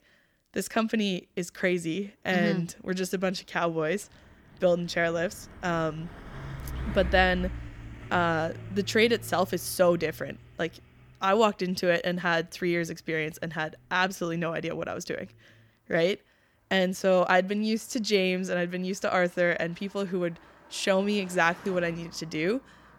This company is crazy and mm-hmm. we're just a bunch of cowboys building chairlifts. Um, but then, uh, the trade itself is so different. Like I walked into it and had three years experience and had absolutely no idea what I was doing. Right. And so I'd been used to James and I'd been used to Arthur and people who would show me exactly what I needed to do.